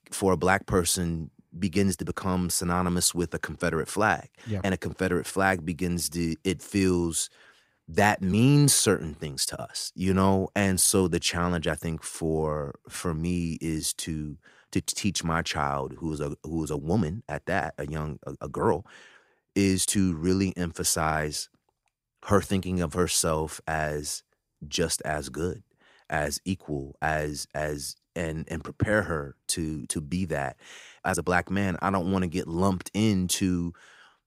for a black person begins to become synonymous with a Confederate flag, yeah. and a Confederate flag begins to it feels that means certain things to us you know and so the challenge i think for for me is to to teach my child who's a who's a woman at that a young a, a girl is to really emphasize her thinking of herself as just as good as equal as as and and prepare her to to be that as a black man i don't want to get lumped into